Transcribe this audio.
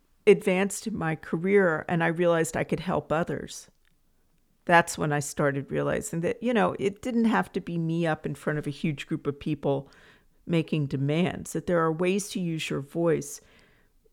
advanced in my career, and I realized I could help others, that's when I started realizing that you know it didn't have to be me up in front of a huge group of people making demands. That there are ways to use your voice,